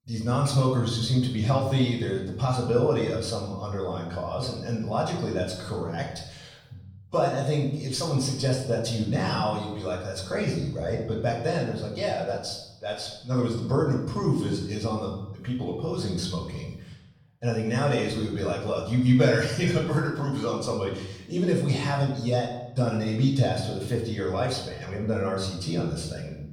these non-smokers who seem to be healthy, there's the possibility of some underlying cause. And, and logically, that's correct. But I think if someone suggested that to you now, you'd be like, that's crazy, right? But back then, it was like, yeah, that's, that's, in other words, the burden of proof is, is on the, the people opposing smoking. And I think nowadays we would be like, look, you, you better, you know, burden of proof is on somebody. Even if we haven't yet done an A B test with a 50 year lifespan, we haven't done an RCT on this thing,